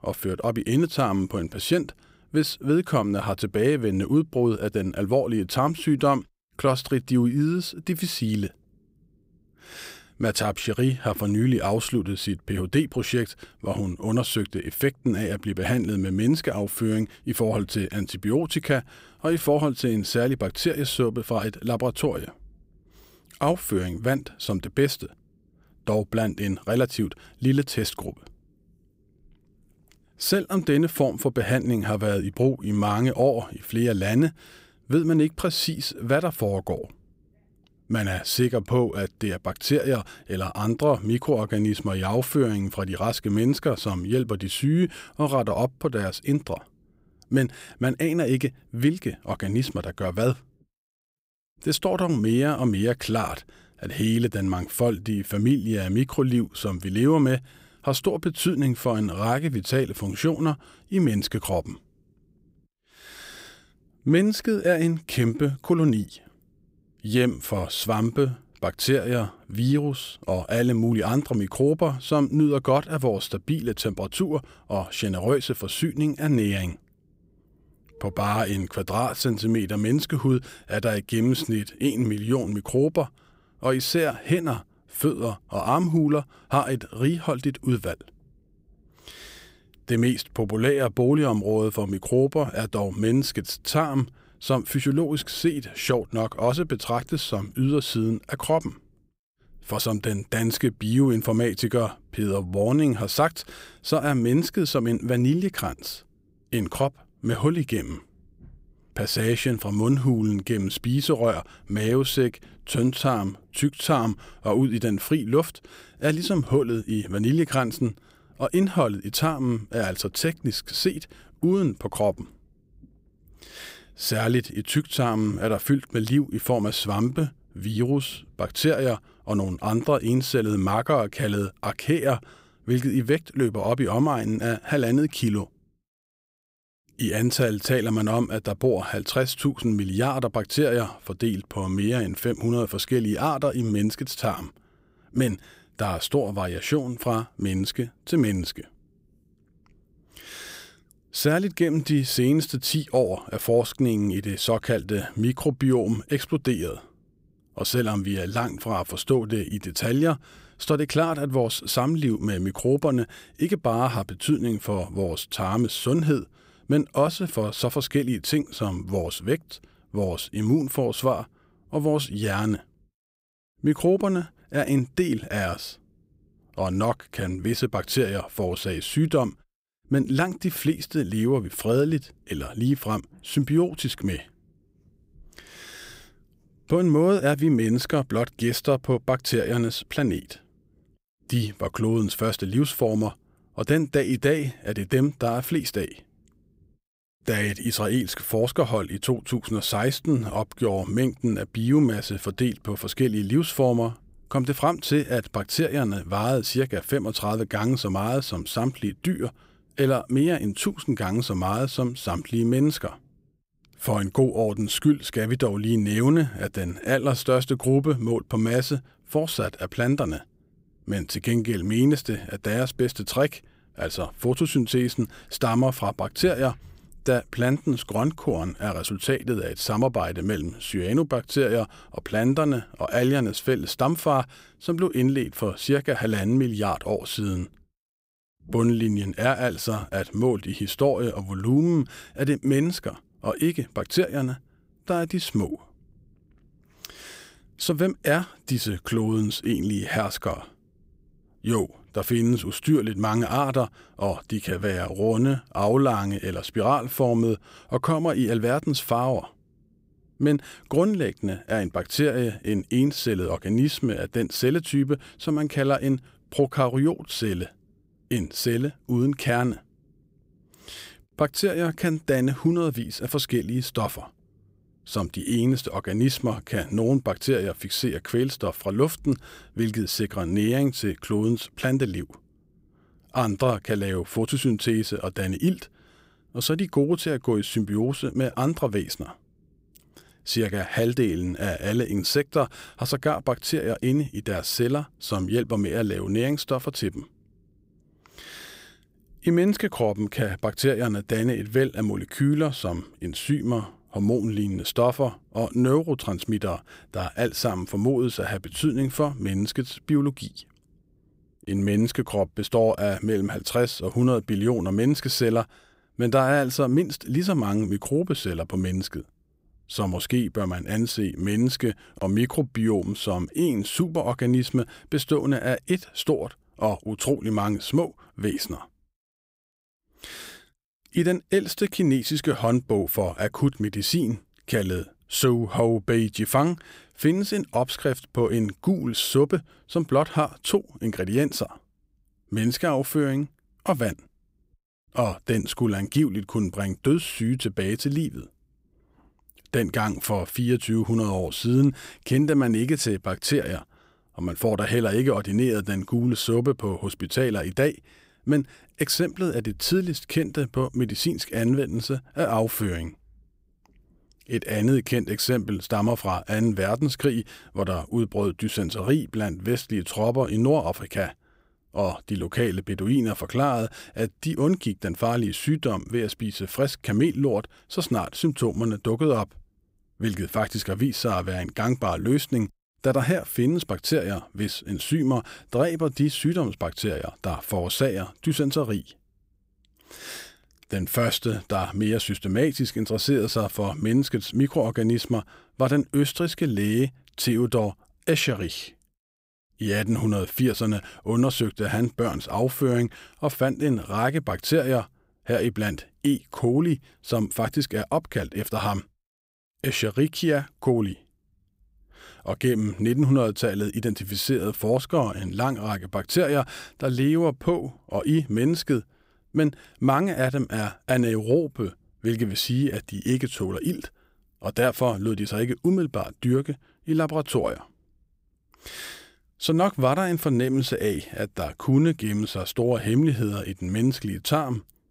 og ført op i endetarmen på en patient, hvis vedkommende har tilbagevendende udbrud af den alvorlige tarmsygdom, Clostridioides difficile. Matab Sheri har for nylig afsluttet sit Ph.D.-projekt, hvor hun undersøgte effekten af at blive behandlet med menneskeafføring i forhold til antibiotika og i forhold til en særlig bakteriesuppe fra et laboratorie. Afføring vandt som det bedste, dog blandt en relativt lille testgruppe. Selvom denne form for behandling har været i brug i mange år i flere lande, ved man ikke præcis, hvad der foregår, man er sikker på, at det er bakterier eller andre mikroorganismer i afføringen fra de raske mennesker, som hjælper de syge og retter op på deres indre. Men man aner ikke, hvilke organismer, der gør hvad. Det står dog mere og mere klart, at hele den mangfoldige familie af mikroliv, som vi lever med, har stor betydning for en række vitale funktioner i menneskekroppen. Mennesket er en kæmpe koloni. Hjem for svampe, bakterier, virus og alle mulige andre mikrober, som nyder godt af vores stabile temperatur og generøse forsyning af næring. På bare en kvadratcentimeter menneskehud er der i gennemsnit en million mikrober, og især hænder, fødder og armhuler har et righoldigt udvalg. Det mest populære boligområde for mikrober er dog menneskets tarm, som fysiologisk set sjovt nok også betragtes som ydersiden af kroppen. For som den danske bioinformatiker Peter Warning har sagt, så er mennesket som en vaniljekrans. En krop med hul igennem. Passagen fra mundhulen gennem spiserør, mavesæk, tyndtarm, tyktarm og ud i den fri luft er ligesom hullet i vaniljekransen, og indholdet i tarmen er altså teknisk set uden på kroppen. Særligt i tyktarmen er der fyldt med liv i form af svampe, virus, bakterier og nogle andre encellede marker kaldet arkæer, hvilket i vægt løber op i omegnen af halvandet kilo. I antal taler man om, at der bor 50.000 milliarder bakterier fordelt på mere end 500 forskellige arter i menneskets tarm. Men der er stor variation fra menneske til menneske. Særligt gennem de seneste 10 år er forskningen i det såkaldte mikrobiom eksploderet. Og selvom vi er langt fra at forstå det i detaljer, står det klart at vores samliv med mikroberne ikke bare har betydning for vores tarmes sundhed, men også for så forskellige ting som vores vægt, vores immunforsvar og vores hjerne. Mikroberne er en del af os. Og nok kan visse bakterier forårsage sygdom men langt de fleste lever vi fredeligt eller frem symbiotisk med. På en måde er vi mennesker blot gæster på bakteriernes planet. De var klodens første livsformer, og den dag i dag er det dem, der er flest af. Da et israelsk forskerhold i 2016 opgjorde mængden af biomasse fordelt på forskellige livsformer, kom det frem til, at bakterierne varede ca. 35 gange så meget som samtlige dyr eller mere end tusind gange så meget som samtlige mennesker. For en god ordens skyld skal vi dog lige nævne, at den allerstørste gruppe målt på masse fortsat er planterne. Men til gengæld menes det, at deres bedste træk, altså fotosyntesen, stammer fra bakterier, da plantens grønkorn er resultatet af et samarbejde mellem cyanobakterier og planterne og algernes fælles stamfar, som blev indledt for cirka halvanden milliard år siden. Bundlinjen er altså, at målt i historie og volumen er det mennesker, og ikke bakterierne, der er de små. Så hvem er disse klodens egentlige herskere? Jo, der findes ustyrligt mange arter, og de kan være runde, aflange eller spiralformede og kommer i alverdens farver. Men grundlæggende er en bakterie en encellet organisme af den celletype, som man kalder en prokaryotcelle, en celle uden kerne. Bakterier kan danne hundredvis af forskellige stoffer. Som de eneste organismer kan nogle bakterier fixere kvælstof fra luften, hvilket sikrer næring til klodens planteliv. Andre kan lave fotosyntese og danne ilt, og så er de gode til at gå i symbiose med andre væsener. Cirka halvdelen af alle insekter har sågar bakterier inde i deres celler, som hjælper med at lave næringsstoffer til dem. I menneskekroppen kan bakterierne danne et væld af molekyler som enzymer, hormonlignende stoffer og neurotransmitter, der alt sammen formodes at have betydning for menneskets biologi. En menneskekrop består af mellem 50 og 100 billioner menneskeceller, men der er altså mindst lige så mange mikrobeceller på mennesket. Så måske bør man anse menneske og mikrobiom som en superorganisme bestående af ét stort og utrolig mange små væsener. I den ældste kinesiske håndbog for akut medicin, kaldet Sou Hou findes en opskrift på en gul suppe, som blot har to ingredienser. Menneskeafføring og vand. Og den skulle angiveligt kunne bringe dødssyge tilbage til livet. Dengang for 2400 år siden kendte man ikke til bakterier, og man får da heller ikke ordineret den gule suppe på hospitaler i dag, men eksemplet er det tidligst kendte på medicinsk anvendelse af afføring. Et andet kendt eksempel stammer fra 2. verdenskrig, hvor der udbrød dysenteri blandt vestlige tropper i Nordafrika. Og de lokale beduiner forklarede, at de undgik den farlige sygdom ved at spise frisk kamellort, så snart symptomerne dukkede op. Hvilket faktisk har vist sig at være en gangbar løsning, da der her findes bakterier, hvis enzymer dræber de sygdomsbakterier, der forårsager dysenteri. Den første, der mere systematisk interesserede sig for menneskets mikroorganismer, var den østriske læge Theodor Escherich. I 1880'erne undersøgte han børns afføring og fandt en række bakterier, heriblandt E. coli, som faktisk er opkaldt efter ham Escherichia coli og gennem 1900-tallet identificerede forskere en lang række bakterier, der lever på og i mennesket, men mange af dem er anaerobe, hvilket vil sige, at de ikke tåler ild, og derfor lod de sig ikke umiddelbart dyrke i laboratorier. Så nok var der en fornemmelse af, at der kunne gemme sig store hemmeligheder i den menneskelige tarm,